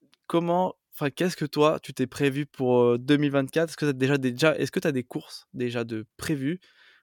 comment, qu'est-ce que toi, tu t'es prévu pour 2024 Est-ce que tu déjà, des, déjà est-ce que t'as des courses déjà de prévues